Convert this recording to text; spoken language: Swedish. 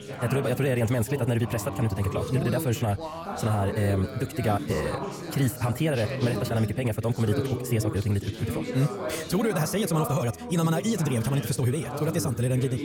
Jag tror, jag tror det är rent mänskligt, att när du blir pressad kan du inte tänka klart. Mm. Det, det är därför såna, såna här eh, duktiga eh, krishanterare med rätta tjänar mycket pengar, för att de kommer dit och, och ser saker och ting lite ut, utifrån. Mm. Tror du det här säget som man ofta hör, att innan man är i ett drev kan man inte förstå hur det är? Tror du att det är sant eller är det en glidning?